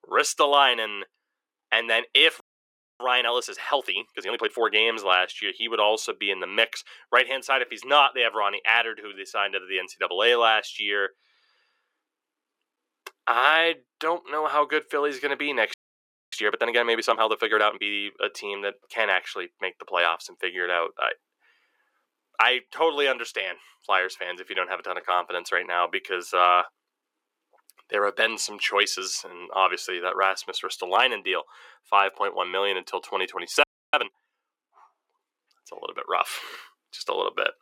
Ristolainen. And then, if Ryan Ellis is healthy, because he only played four games last year, he would also be in the mix. Right hand side, if he's not, they have Ronnie Adderd, who they signed out of the NCAA last year. I don't know how good Philly's going to be next year. But then again, maybe somehow they'll figure it out and be a team that can actually make the playoffs and figure it out. I, I totally understand, Flyers fans, if you don't have a ton of confidence right now, because. Uh, there have been some choices, and obviously that Rasmus Ristolainen deal, five point one million until twenty twenty seven. It's a little bit rough, just a little bit.